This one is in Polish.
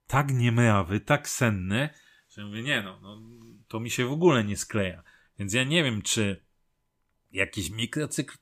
tak niemawy, tak senny, że mówię: nie no, no, to mi się w ogóle nie skleja. Więc ja nie wiem, czy jakiś mikrocykl